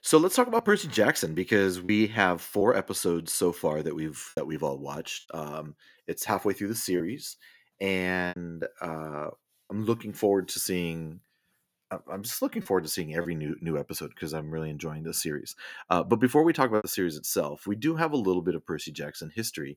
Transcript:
So let's talk about Percy Jackson because we have 4 episodes so far that we've that we've all watched. Um it's halfway through the series and uh I'm looking forward to seeing I'm just looking forward to seeing every new new episode because I'm really enjoying this series. Uh, but before we talk about the series itself, we do have a little bit of Percy Jackson history